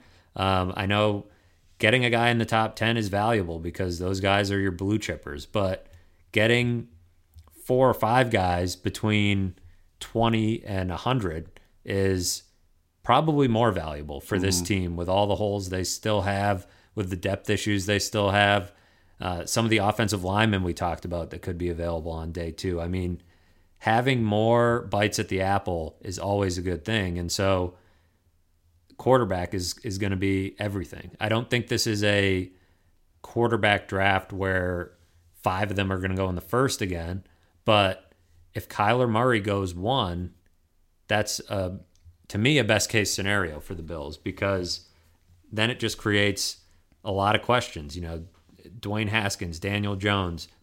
Um, I know getting a guy in the top 10 is valuable because those guys are your blue chippers, but getting four or five guys between. Twenty and a hundred is probably more valuable for this team with all the holes they still have, with the depth issues they still have. Uh, some of the offensive linemen we talked about that could be available on day two. I mean, having more bites at the apple is always a good thing. And so, quarterback is is going to be everything. I don't think this is a quarterback draft where five of them are going to go in the first again, but. If Kyler Murray goes one, that's to me a best case scenario for the Bills because then it just creates a lot of questions. You know, Dwayne Haskins, Daniel Jones,